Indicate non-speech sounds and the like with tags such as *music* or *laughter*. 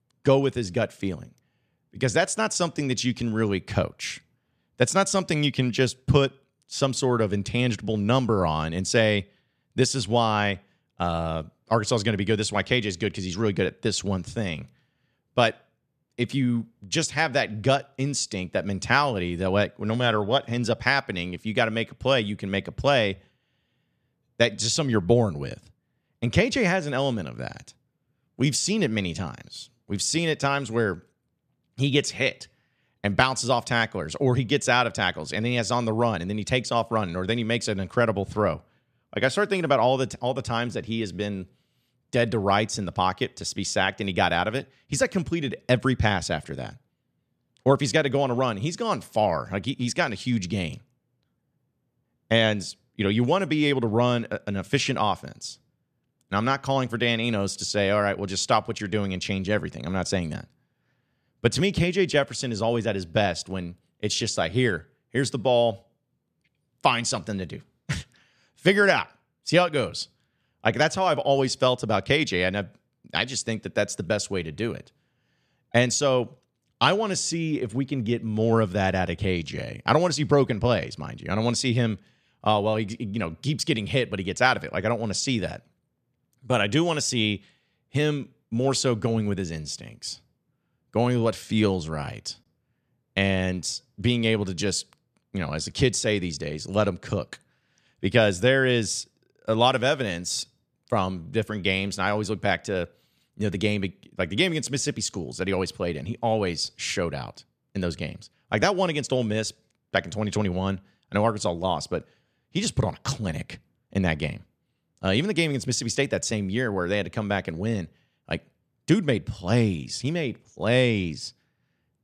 go with his gut feeling, because that's not something that you can really coach. That's not something you can just put some sort of intangible number on and say, this is why uh, Arkansas is going to be good. This is why KJ is good because he's really good at this one thing. But if you just have that gut instinct, that mentality, that like, no matter what ends up happening, if you got to make a play, you can make a play that just something you're born with. And KJ has an element of that. We've seen it many times. We've seen it times where he gets hit and bounces off tacklers or he gets out of tackles and then he has on the run and then he takes off running or then he makes an incredible throw. Like I start thinking about all the t- all the times that he has been dead to rights in the pocket to be sacked and he got out of it. He's like completed every pass after that. Or if he's got to go on a run, he's gone far. Like he- he's gotten a huge gain. And you know, you want to be able to run a- an efficient offense. Now I'm not calling for Dan Enos to say, "All right, we'll just stop what you're doing and change everything." I'm not saying that. But to me, KJ Jefferson is always at his best when it's just like, here, here's the ball, find something to do, *laughs* figure it out, see how it goes. Like, that's how I've always felt about KJ. And I, I just think that that's the best way to do it. And so I want to see if we can get more of that out of KJ. I don't want to see broken plays, mind you. I don't want to see him, uh, well, he, you know, keeps getting hit, but he gets out of it. Like, I don't want to see that. But I do want to see him more so going with his instincts. Going with what feels right and being able to just, you know, as the kids say these days, let them cook. Because there is a lot of evidence from different games. And I always look back to, you know, the game, like the game against Mississippi schools that he always played in. He always showed out in those games. Like that one against Ole Miss back in 2021. I know Arkansas lost, but he just put on a clinic in that game. Uh, even the game against Mississippi State that same year where they had to come back and win. Dude made plays. He made plays.